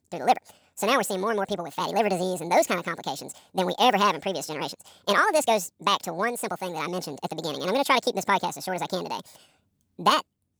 through the liver. So now we're seeing more and more people with fatty liver disease and those kind of complications than we ever have in previous generations. And all of this goes back to one simple thing that I mentioned at the beginning. And I'm going to try to keep this podcast as short as I can today. That